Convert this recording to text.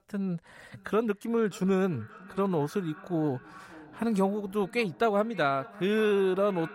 그런 느낌을 주는 그런 옷을 입고 하는 경우도 꽤 있다고 합니다. 그런 옷